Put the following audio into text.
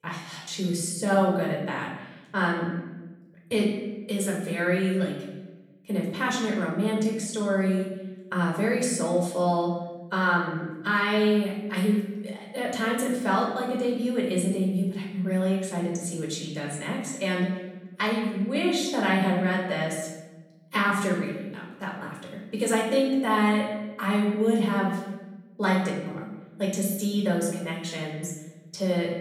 I thought she was so good at that. Um, it is a very like, kind of passionate romantic story, uh, very soulful. Um, I, I, at times it felt like a debut. It is a debut, but I'm really excited to see what she does next. And I wish that I had read this. After reading, not without laughter, because I think that I would have liked it more, like to see those connections to